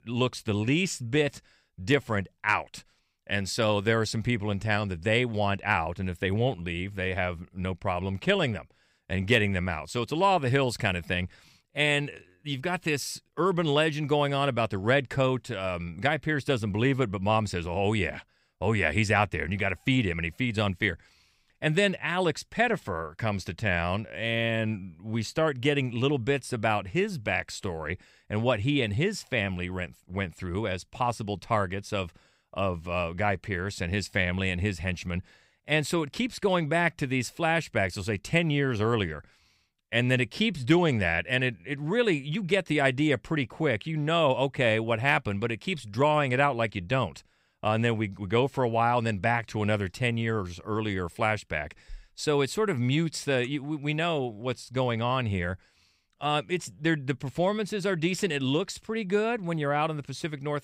looks the least bit different out and so there are some people in town that they want out and if they won't leave they have no problem killing them and getting them out so it's a law of the hills kind of thing and You've got this urban legend going on about the red coat. Um, Guy Pierce doesn't believe it, but mom says, Oh, yeah. Oh, yeah. He's out there and you got to feed him. And he feeds on fear. And then Alex Pettifer comes to town and we start getting little bits about his backstory and what he and his family went through as possible targets of, of uh, Guy Pierce and his family and his henchmen. And so it keeps going back to these flashbacks, they'll so, say 10 years earlier. And then it keeps doing that. And it, it really, you get the idea pretty quick. You know, okay, what happened, but it keeps drawing it out like you don't. Uh, and then we, we go for a while and then back to another 10 years earlier flashback. So it sort of mutes the, you, we know what's going on here. Uh, it's there. The performances are decent. It looks pretty good when you're out in the Pacific